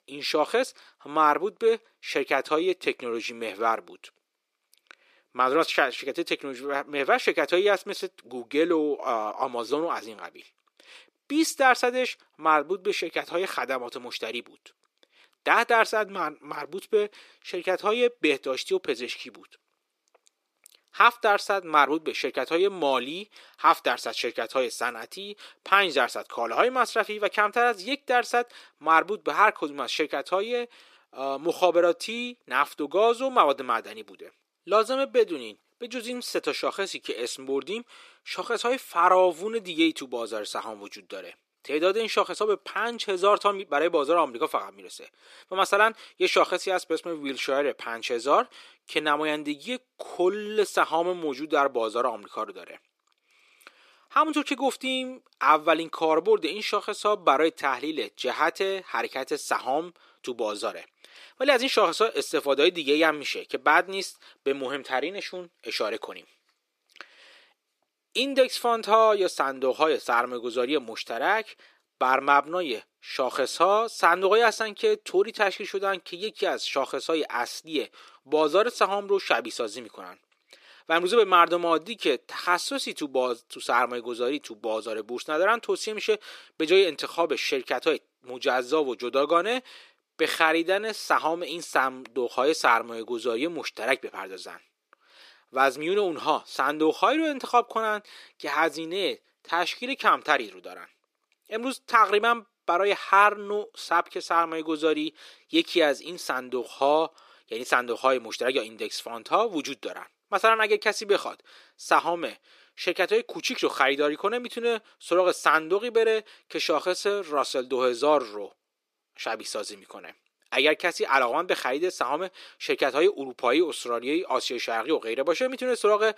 این شاخص مربوط به شرکت های تکنولوژی محور بود از شرکت تکنولوژی محور شرکت هایی مثل گوگل و آمازون و از این قبیل 20 درصدش مربوط به شرکت های خدمات مشتری بود. 10 درصد مربوط به شرکت های بهداشتی و پزشکی بود. 7 درصد مربوط به شرکت های مالی، 7 درصد شرکت های صنعتی، 5 درصد کالاهای های مصرفی و کمتر از 1 درصد مربوط به هر کدوم از شرکت های مخابراتی، نفت و گاز و مواد معدنی بوده. لازمه بدونین به جز این سه تا شاخصی که اسم بردیم شاخص های فراوون دیگه ای تو بازار سهام وجود داره تعداد این شاخص ها به 5000 تا برای بازار آمریکا فقط میرسه و مثلا یه شاخصی هست به اسم ویلشایر 5000 که نمایندگی کل سهام موجود در بازار آمریکا رو داره همونطور که گفتیم اولین کاربرد این شاخص ها برای تحلیل جهت حرکت سهام تو بازاره ولی از این شاخص ها استفاده های دیگه هم میشه که بعد نیست به مهمترینشون اشاره کنیم ایندکس فاند ها یا صندوق های گذاری مشترک بر مبنای شاخص ها صندوق های هستن که طوری تشکیل شدن که یکی از شاخص های اصلی بازار سهام رو شبیه سازی میکنن و امروزه به مردم عادی که تخصصی تو, باز... تو سرمایه گذاری تو بازار بورس ندارن توصیه میشه به جای انتخاب شرکت های مجزا و جداگانه به خریدن سهام این صندوقهای سرمایه گذاری مشترک بپردازند و از میون اونها صندوقهایی رو انتخاب کنند که هزینه تشکیل کمتری رو دارن امروز تقریبا برای هر نوع سبک سرمایه گذاری یکی از این صندوقها یعنی صندوقهای مشترک یا ایندکس فانت ها وجود دارن مثلا اگر کسی بخواد سهام شرکت های کوچیک رو خریداری کنه میتونه سراغ صندوقی بره که شاخص راسل 2000 رو شبیه سازی میکنه اگر کسی علاقمند به خرید سهام شرکت های اروپایی استرالیایی آسیای شرقی و غیره باشه میتونه سراغ